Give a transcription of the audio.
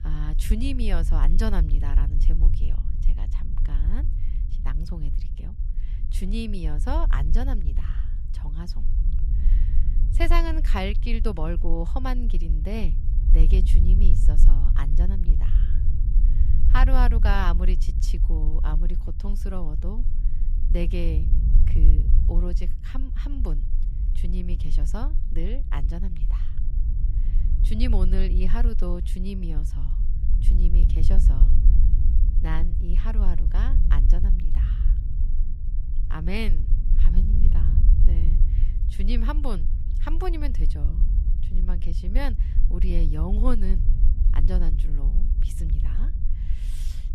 아, 주님이어서 안전합니다. 라는 제목이에요. 제가 잠깐 시 낭송해드릴게요. 주님이어서 안전합니다. 정하송. 세상은 갈 길도 멀고 험한 길인데 내게 주님이 있어서 안전합니다. 하루하루가 아무리 지치고 아무리 고통스러워도 내게 그 오로지 한, 한 분, 주님이 계셔서 늘 안전합니다. 주님 오늘 이 하루도 주님이어서 주님이 계셔서 난이 하루하루가 안전합니다. 아멘, 아멘입니다. 네, 주님 한분한 한 분이면 되죠. 주님만 계시면 우리의 영혼은 안전한 줄로 믿습니다.